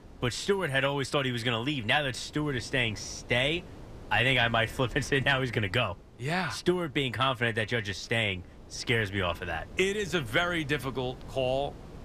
but stuart had always thought he was going to leave now that stuart is staying stay I think I might flip and say, now he's going to go. Yeah. Stewart being confident that Judge is staying scares me off of that. It is a very difficult call